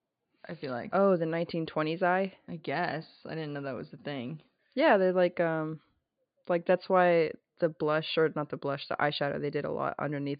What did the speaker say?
I feel like Oh, the nineteen twenties eye? I guess. I didn't know that was the thing. Yeah, they're like um like that's why the blush, or not the blush, the eyeshadow, they did a lot